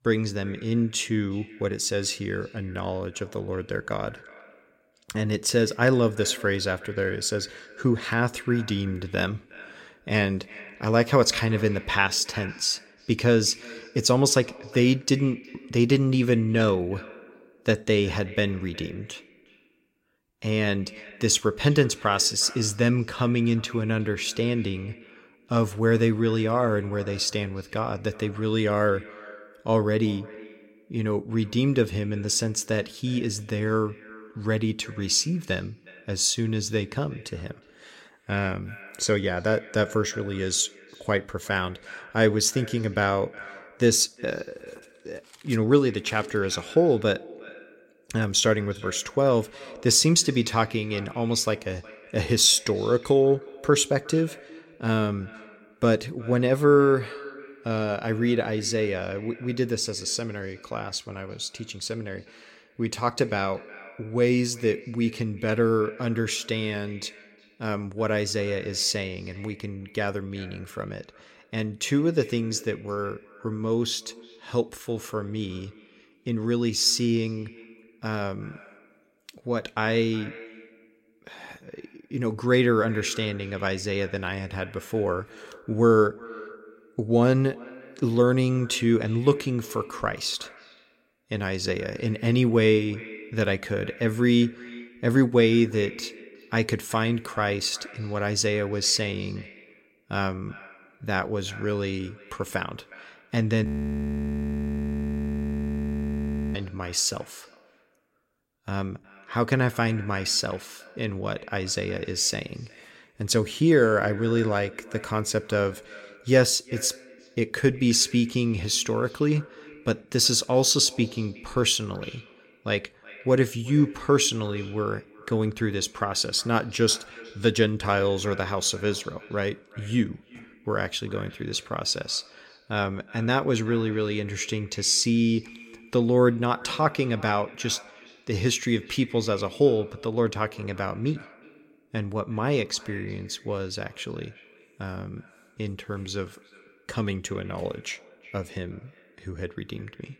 brings them into what it says here a knowledge of the Lord their God. And it says, I love this phrase after there it says, Who hath redeemed them? and i like how it's kind of in the past tense because it's almost like they didn't they didn't even know that they had been redeemed and this repentance process is them coming into an understanding of where they really are and where they stand with god that they really are already you know redeemed of him in the sense that he is there ready to receive them as soon as they come to him um, so, yeah, that, that verse really is quite profound. I was thinking about this, uh, you know, really the chapter as a whole, but um, starting with verse 12, this seems to be talking in almost like a, a historical perspective. Um, but whenever uh, I read Isaiah, we, we did this as a seminary class when I was teaching seminary. We talked about ways that we can better understand. Um, what Isaiah is saying, and we can gather meaning from it. And two of the things that were were most helpful for me in really seeing um, what I you know, greater understanding of Isaiah than I had had before were one, learning to and looking for Christ in Isaiah, in any way that I could, every every way that, i could find christ in what isaiah was saying um, that was really profound and then find myself um, how can i find myself in what isaiah is saying and so here i really like the concept of yes it's it could be speaking historically but this is also speaking personally like what if you personally were Going through this process, not just the Gentiles or the house of Israel, right? You were actually going through this process. Um, and that was really, really interesting to see the Lord not talking about just the history of peoples as a whole, but the Lord talking about me and what my experience was actually um, in terms of coming to a knowledge of Him who had redeemed me.